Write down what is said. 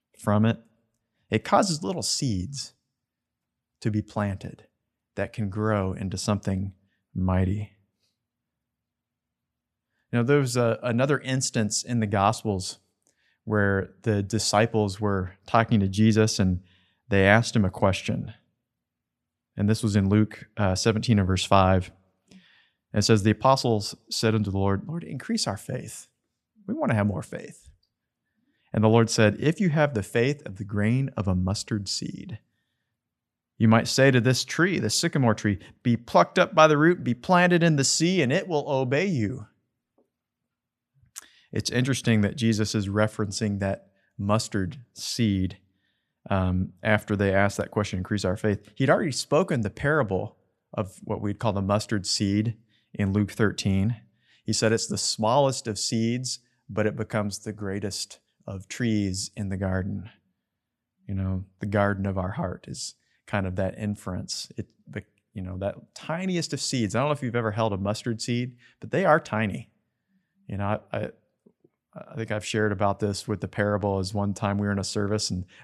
from it it causes little seeds to be planted that can grow into something mighty. Now, there's another instance in the Gospels where the disciples were talking to Jesus and they asked him a question. And this was in Luke uh, 17 and verse 5. It says, the apostles said unto the Lord, Lord, increase our faith. We want to have more faith. And the Lord said, If you have the faith of the grain of a mustard seed, you might say to this tree, the sycamore tree, be plucked up by the root, be planted in the sea, and it will obey you. It's interesting that Jesus is referencing that mustard seed um, after they asked that question increase our faith. He'd already spoken the parable of what we'd call the mustard seed in Luke 13. He said, It's the smallest of seeds, but it becomes the greatest of trees in the garden you know the garden of our heart is kind of that inference it you know that tiniest of seeds i don't know if you've ever held a mustard seed but they are tiny you know I, I i think i've shared about this with the parable is one time we were in a service and